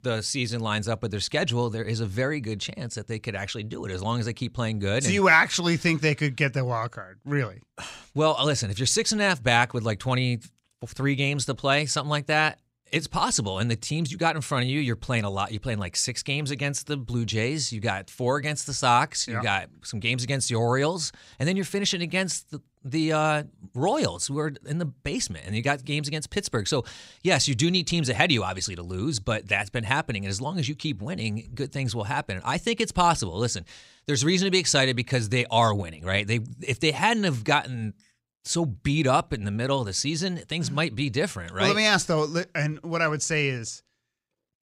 the season lines up with their schedule, there is a very good chance that they could actually do it as long as they keep playing good. Do so you actually think they could get the wild card, really? Well, listen, if you're six and a half back with like 20, Three games to play, something like that. It's possible, and the teams you got in front of you, you're playing a lot. You're playing like six games against the Blue Jays. You got four against the Sox. You got some games against the Orioles, and then you're finishing against the the, uh, Royals, who are in the basement. And you got games against Pittsburgh. So, yes, you do need teams ahead of you, obviously, to lose. But that's been happening, and as long as you keep winning, good things will happen. I think it's possible. Listen, there's reason to be excited because they are winning, right? They if they hadn't have gotten. So beat up in the middle of the season, things might be different, right? Well, let me ask though. And what I would say is,